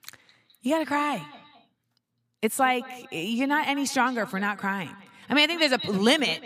you got to cry it's like you're not any stronger for not crying i mean i think there's a p- limit